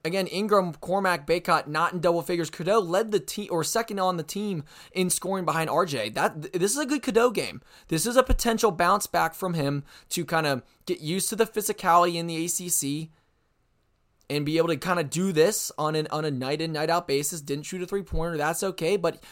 again, Ingram, Cormac, Baycott, not in double figures. Cadeau led the team or second on the team in scoring behind RJ. That This is a good Cadeau game. This is a potential bounce back from him to kind of get used to the physicality in the ACC and be able to kind of do this on, an, on a night in, night out basis. Didn't shoot a three pointer. That's okay. But